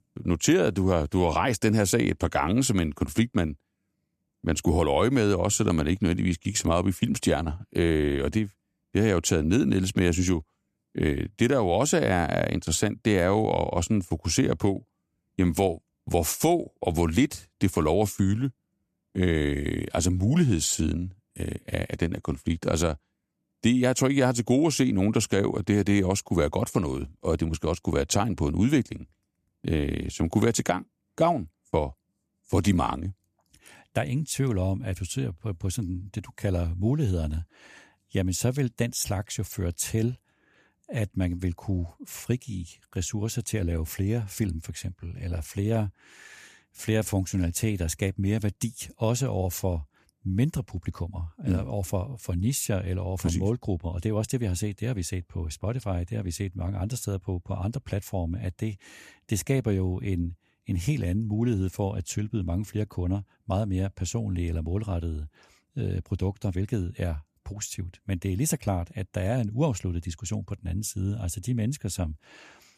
noteret, at du har rejst den her sag et par gange, som en konflikt, man, man skulle holde øje med også, da man ikke nødvendigvis gik så meget op i filmstjerner. Øh, og det, det har jeg jo taget ned, Niels, men jeg synes jo, øh, det der jo også er, er interessant, det er jo at og sådan fokusere på, jamen, hvor, hvor få og hvor lidt det får lov at fylde, øh, altså mulighedssiden øh, af, af den her konflikt, altså... Det, jeg tror ikke, jeg har til gode at se nogen, der skrev, at det her det også kunne være godt for noget, og at det måske også kunne være et tegn på en udvikling, øh, som kunne være til gang, gavn for, for, de mange. Der er ingen tvivl om, at du ser på, på, sådan det, du kalder mulighederne. Jamen, så vil den slags jo føre til, at man vil kunne frigive ressourcer til at lave flere film, for eksempel, eller flere, flere funktionaliteter, skabe mere værdi, også over for mindre publikummer, ja. eller overfor, for nischer, eller for målgrupper. Og det er jo også det, vi har set. Det har vi set på Spotify, det har vi set mange andre steder på, på andre platforme, at det, det skaber jo en, en helt anden mulighed for at tilbyde mange flere kunder meget mere personlige eller målrettede øh, produkter, hvilket er positivt. Men det er lige så klart, at der er en uafsluttet diskussion på den anden side. Altså de mennesker, som